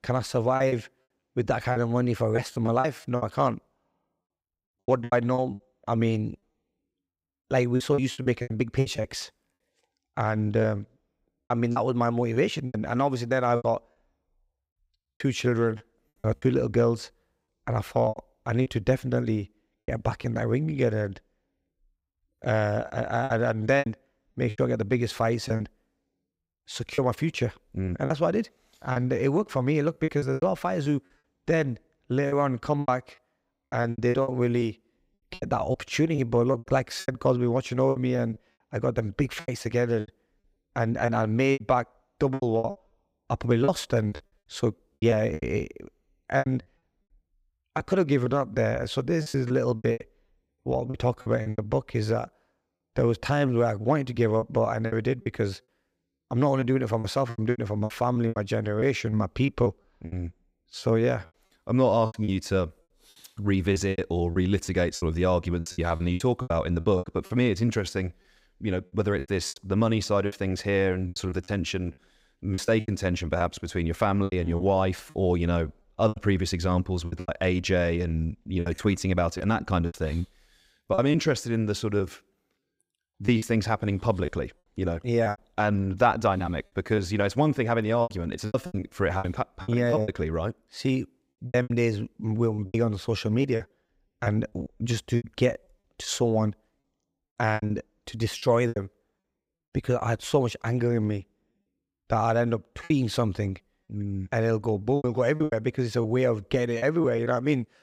can I survive with that kind of money for the rest of my life? No, I can't. What do I know? I mean, like we're so used to making big paychecks. And... um I mean, that was my motivation then. And obviously, then I've got two children and two little girls. And I thought, I need to definitely get back in that ring again and, uh, I, I, and then make sure I get the biggest fights and secure my future. Mm. And that's what I did. And it worked for me. Look, because there's a lot of fighters who then later on come back and they don't really get that opportunity. But look, like I said, God's been watching over me and I got them big fights together. And and I made back double what I probably lost, and so yeah, it, and I could have given up there. So this is a little bit what we talk about in the book: is that there was times where I wanted to give up, but I never did because I'm not only doing it for myself; I'm doing it for my family, my generation, my people. Mm. So yeah, I'm not asking you to revisit or relitigate sort of the arguments that you have and you talk about in the book, but for me, it's interesting you know, whether it's this, the money side of things here and the sort of the tension, mistaken tension perhaps between your family and your mm-hmm. wife or, you know, other previous examples with like aj and, you know, tweeting about it and that kind of thing. but i'm interested in the sort of these things happening publicly, you know, yeah, and that dynamic because, you know, it's one thing having the argument, it's another thing for it having pu- happening yeah, publicly, yeah. right? see, them days will be on the social media and just to get to someone and to destroy them, because I had so much anger in me that I'd end up tweeting something mm. and it'll go boom, it'll go everywhere because it's a way of getting it everywhere, you know what I mean,